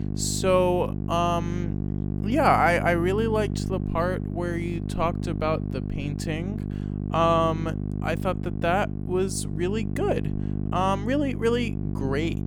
so um yeah I, I really liked the part where you talked about the painting um i thought that that was really good um really really